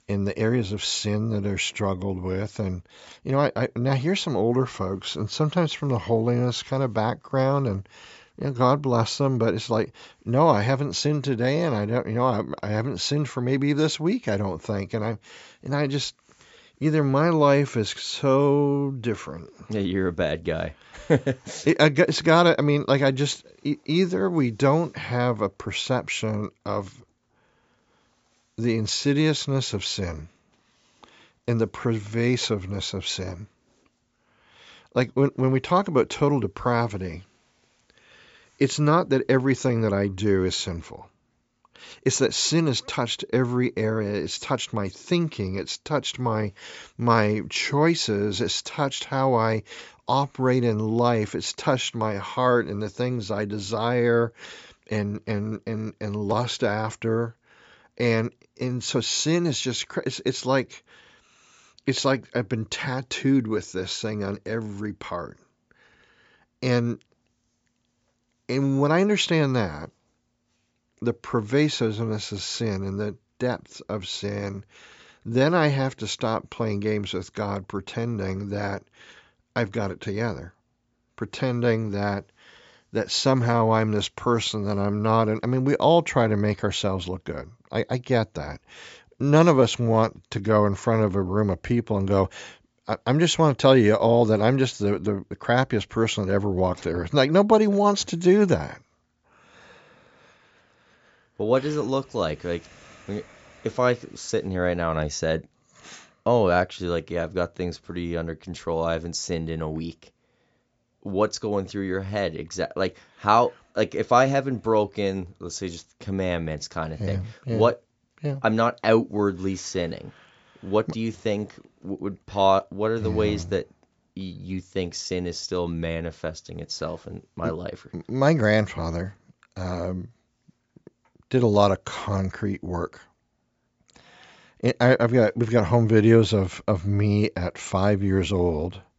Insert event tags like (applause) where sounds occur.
in the areas of sin that are struggled with. And you know, I, I now here's some older folks and sometimes from the holiness kind of background and, you know, God bless them, but it's like, no, I haven't sinned today and I don't you know, I I haven't sinned for maybe this week, I don't think. And i and I just Either my life is so different. Yeah, you're a bad guy. (laughs) it, it's got to, I mean, like, I just, either we don't have a perception of the insidiousness of sin and the pervasiveness of sin. Like, when, when we talk about total depravity, it's not that everything that I do is sinful. It's that sin has touched every area. It's touched my thinking. It's touched my, my choices. It's touched how I operate in life. It's touched my heart and the things I desire, and and and and lust after, and and so sin is just. It's, it's like, it's like I've been tattooed with this thing on every part, and and when I understand that. The pervasiveness of sin and the depth of sin, then I have to stop playing games with God, pretending that I've got it together, pretending that, that somehow I'm this person that I'm not. And I mean, we all try to make ourselves look good. I, I get that. None of us want to go in front of a room of people and go, I, I just want to tell you all that I'm just the, the, the crappiest person that ever walked the earth. Like, nobody wants to do that. But well, what does it look like? Like if I sit in here right now and I said, "Oh, actually like yeah, I've got things pretty under control. I haven't sinned in a week." What's going through your head exactly? Like how like if I haven't broken, let's say just commandments kind of thing. Yeah, yeah, what yeah. I'm not outwardly sinning. What do you think would what are the yeah. ways that you think sin is still manifesting itself in my life? My grandfather um did a lot of concrete work. I, I've got, we've got home videos of, of me at five years old